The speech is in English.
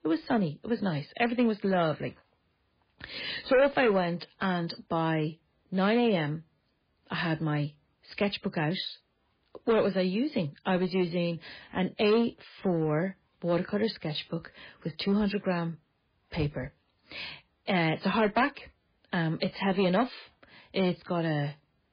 it was sunny, it was nice, everything was lovely. So off I went, and by 9 a.m., I had my sketchbook out. What was I using? I was using an A4 watercolour sketchbook with 200 gram paper. Uh, it's a hardback, um, it's heavy enough, it's got a,